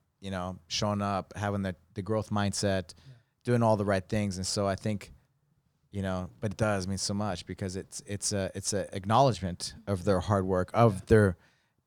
you know showing up having the the growth mindset yeah. doing all the right things and so i think you know, but it does mean so much because it's it's a it's a acknowledgement of their hard work, of yeah. their